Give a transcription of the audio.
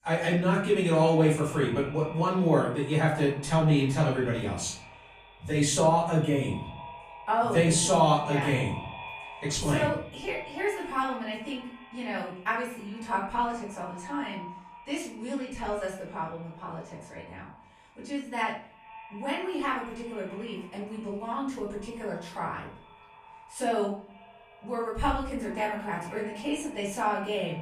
I, I'm not giving it all away for free. But what one more that you have to tell me and tell everybody else? They saw a game. Oh, they saw is, yeah. a game. Explain. So here, here's the problem, and I think you know, obviously, you talk politics all the time. This really tells us the problem with politics right now, which is that when we have a particular belief and we belong to a particular tribe, so were Republicans or Democrats, or in the case of they saw a game,